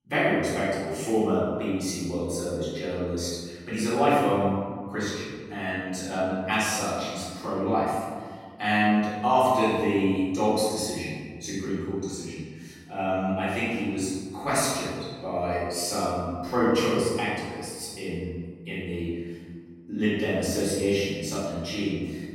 Very respectable former BBC World Service journalist, but he's a lifelong Christian. And um, as such, he's pro life. And after the Dobbs decision, Supreme Court decision, um, I think he was questioned by some pro choice activists in, in the Lib Dem Association in Sutton and Cheam uh,